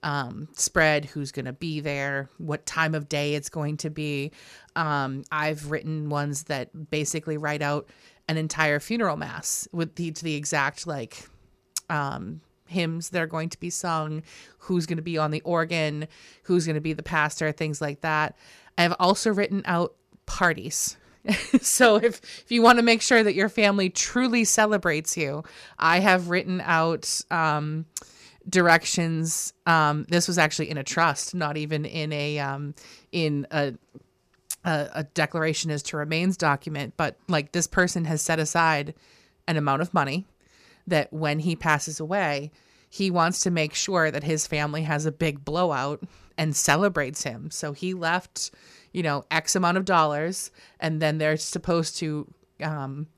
um, spread, who's going to be there, what time of day it's going to be. Um, I've written ones that basically write out an entire funeral mass with the, the exact like um, hymns that are going to be sung, who's gonna be on the organ, who's gonna be the pastor, things like that. I have also written out parties. so if if you want to make sure that your family truly celebrates you, I have written out um directions. Um, this was actually in a trust, not even in a um in a a declaration is to remains document, but like this person has set aside an amount of money that when he passes away, he wants to make sure that his family has a big blowout and celebrates him. So he left, you know, X amount of dollars and then they're supposed to um,